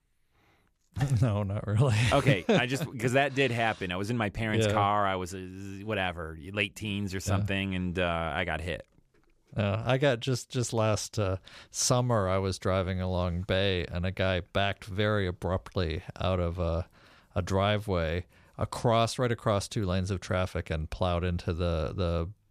no, not really. okay, I just because that did happen. I was in my parents' yeah. car. I was whatever late teens or something, yeah. and uh, I got hit. Uh, I got just just last uh, summer. I was driving along Bay, and a guy backed very abruptly out of a. Uh, a driveway across right across two lanes of traffic and plowed into the, the